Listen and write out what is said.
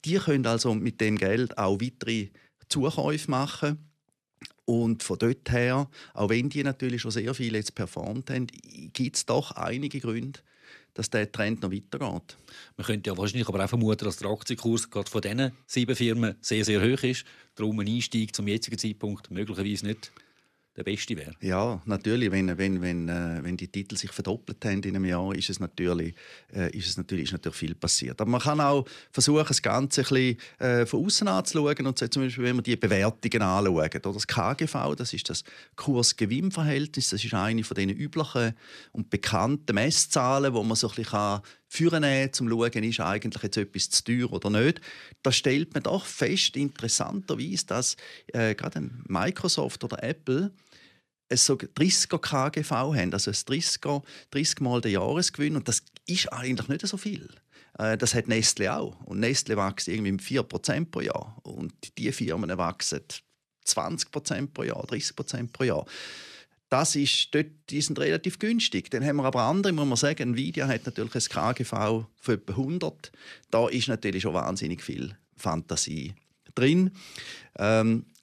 Die können also mit dem Geld auch weitere Zukäufe machen und von dort her, auch wenn die natürlich schon sehr viel jetzt performt haben, gibt es doch einige Gründe, dass dieser Trend noch weitergeht. Man könnte ja wahrscheinlich aber auch vermuten, dass der Aktienkurs gerade von diesen sieben Firmen sehr, sehr hoch ist, darum ein Einstieg zum jetzigen Zeitpunkt möglicherweise nicht der beste wäre. Ja, natürlich. Wenn, wenn, wenn, äh, wenn die Titel sich verdoppelt haben in einem Jahr, ist es natürlich äh, ist es natürlich ist natürlich viel passiert. Aber man kann auch versuchen, das Ganze ein bisschen, äh, von außen anzuschauen, und so zum Beispiel wenn man die Bewertungen anschaut. Oder das KGV, das ist das Kurs Gewinn Verhältnis, das ist eine von den üblichen und bekannten Messzahlen, wo man so ein bisschen Nehmen, um zum logen ist eigentlich jetzt etwas zu teuer oder nicht Da stellt man doch fest interessanterweise, dass äh, gerade Microsoft oder Apple es so 30 KGV haben also ein 30, 30 mal der Jahresgewinn und das ist eigentlich nicht so viel äh, das hat Nestle auch und Nestlé wächst irgendwie um 4 pro Jahr und die Firmen wachsen 20 pro Jahr 30 pro Jahr das ist, dort, die sind relativ günstig. Dann haben wir aber andere, muss man sagen. video hat natürlich ein KGV von 100. Da ist natürlich schon wahnsinnig viel Fantasie drin.